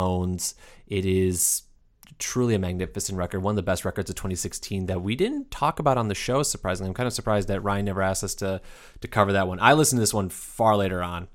it is truly a magnificent record. One of the best records of 2016 that we didn't talk about on the show. Surprisingly, I'm kind of surprised that Ryan never asked us to to cover that one. I listened to this one far later on.